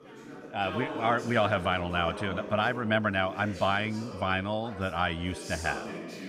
uh, uh, we are we all have vinyl now too, but I remember now I'm buying vinyl that I used to have